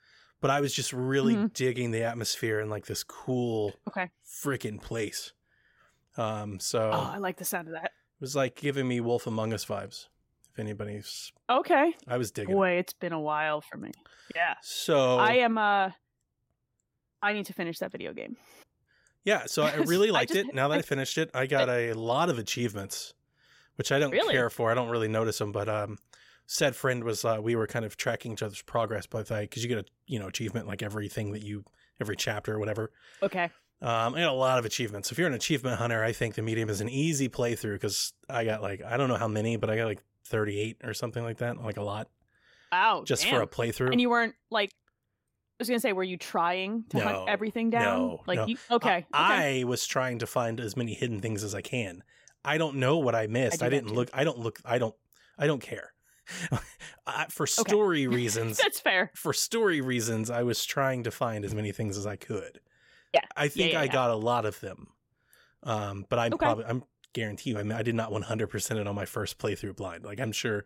But I was just really mm-hmm. digging the atmosphere in like this cool okay. freaking place. Um so oh, I like the sound of that. It was like giving me Wolf Among Us vibes. If anybody's Okay. I was digging. Boy, it. it's been a while for me. Yeah. So I am uh I need to finish that video game. Yeah, so I really liked I just, it. Now that I, I finished it, I got a lot of achievements. Which I don't really? care for. I don't really notice them. But um, said friend was uh, we were kind of tracking each other's progress, but because you get a you know achievement in like everything that you every chapter or whatever. Okay. Um, I got a lot of achievements. If you're an achievement hunter, I think the medium is an easy playthrough because I got like I don't know how many, but I got like thirty eight or something like that, like a lot. Wow. Just damn. for a playthrough, and you weren't like I was gonna say, were you trying to no, hunt everything down? No, like no. You, okay, I, okay, I was trying to find as many hidden things as I can. I don't know what I missed. I, I didn't look. Too. I don't look. I don't. I don't care. for story reasons, that's fair. For story reasons, I was trying to find as many things as I could. Yeah, I think yeah, yeah, I yeah. got a lot of them. Um, but I'm okay. probably I'm guarantee you I did not 100 it on my first playthrough blind. Like I'm sure